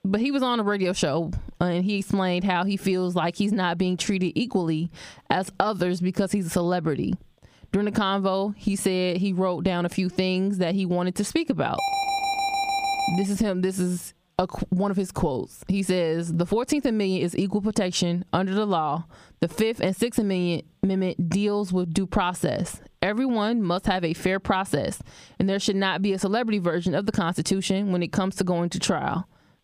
but he was on a radio show and he explained how he feels like he's not being treated equally as others because he's a celebrity. During the convo, he said he wrote down a few things that he wanted to speak about. This is him, this is a, one of his quotes. He says, "The 14th Amendment is equal protection under the law. The 5th and 6th million, Amendment deals with due process. Everyone must have a fair process, and there should not be a celebrity version of the Constitution when it comes to going to trial."